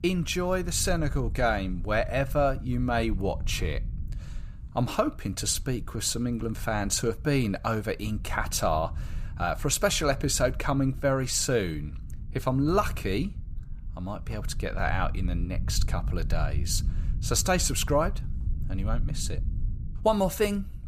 Enjoy the Senegal game wherever you may watch it. I'm hoping to speak with some England fans who have been over in Qatar. Uh, for a special episode coming very soon. If I'm lucky, I might be able to get that out in the next couple of days. So stay subscribed and you won't miss it. One more thing